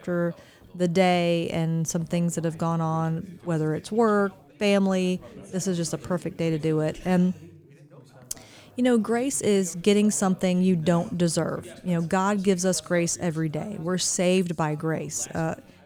the day and some things that have gone on whether it's work family this is just a perfect day to do it and you know, grace is getting something you don't deserve. You know, God gives us grace every day. We're saved by grace.